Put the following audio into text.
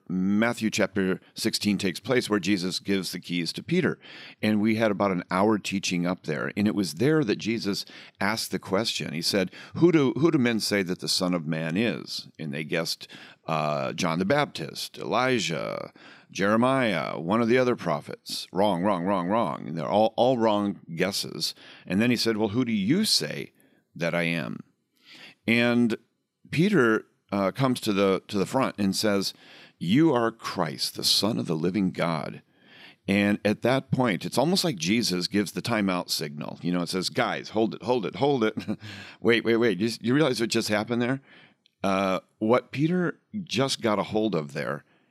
Matthew chapter 16 takes place, where Jesus gives the keys to Peter. And we had about an hour teaching up there. And it was there that Jesus asked the question. He said, who do, who do men say that the Son of Man is? And they guessed uh, John the Baptist, Elijah, Jeremiah, one of the other prophets. Wrong, wrong, wrong, wrong. And they're all, all wrong guesses. And then he said, well, who do you say that I am? And Peter... Uh, comes to the to the front and says, "You are Christ, the Son of the Living God." And at that point, it's almost like Jesus gives the timeout signal. You know, it says, "Guys, hold it, hold it, hold it, wait, wait, wait." You, you realize what just happened there? Uh, what Peter just got a hold of there?